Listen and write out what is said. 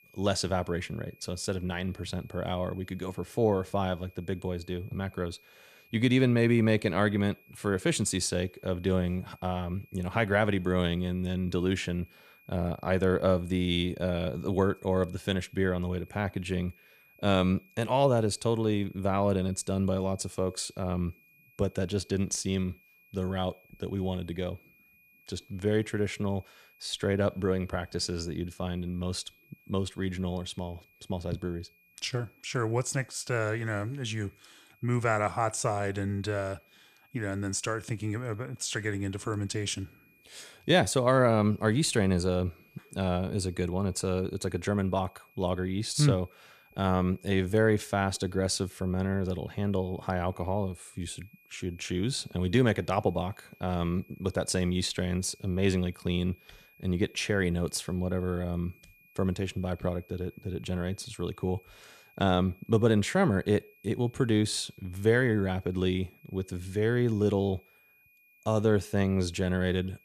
less evaporation rate. So instead of 9% per hour, we could go for four or five, like the big boys do, macros. You could even maybe make an argument for efficiency's sake of doing um, you know high gravity brewing and then dilution uh, either of the, uh, the wort or of the finished beer on the way to packaging. Um, and all that is totally valid and it's done by lots of folks. Um, but that just didn't seem the route that we wanted to go just very traditional straight up brewing practices that you'd find in most most regional or small small size breweries sure sure what's next uh, you know as you move out of hot side and uh, you know and then start thinking about start getting into fermentation yeah so our um, our yeast strain is a uh, is a good one it's a it's like a german bach lager yeast hmm. so um, a very fast, aggressive fermenter that'll handle high alcohol if you should choose, and we do make a doppelbock um, with that same yeast strains, amazingly clean, and you get cherry notes from whatever um, fermentation byproduct that it that it generates. It's really cool, um, but but in tremor, it it will produce very rapidly with very little other things generated